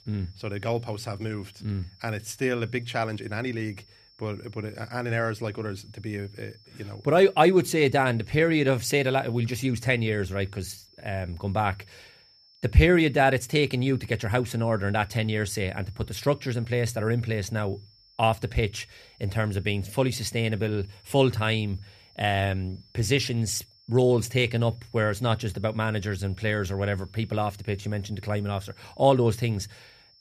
So the goalposts have moved mm. and it's still a big challenge in any league. But, but and in errors like others, to be a, a, you know, but I, I would say, Dan, the period of say, the, we'll just use 10 years, right? Because come um, back, the period that it's taken you to get your house in order in that 10 years, say, and to put the structures in place that are in place now off the pitch in terms of being fully sustainable, full time, um positions, roles taken up where it's not just about managers and players or whatever, people off the pitch, you mentioned the climate officer, all those things.